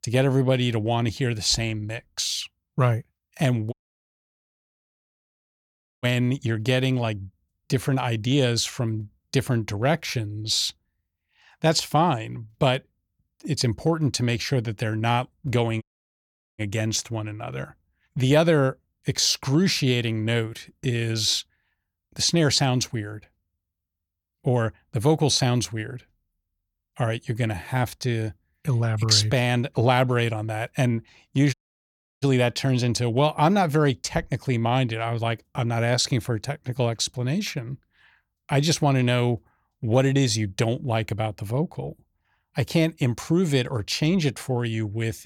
to get everybody to want to hear the same mix. Right. And when you're getting like different ideas from different directions, that's fine. But it's important to make sure that they're not going against one another. The other excruciating note is the snare sounds weird or the vocal sounds weird. All right, you're going to have to elaborate expand elaborate on that and usually that turns into well i'm not very technically minded i was like i'm not asking for a technical explanation i just want to know what it is you don't like about the vocal i can't improve it or change it for you with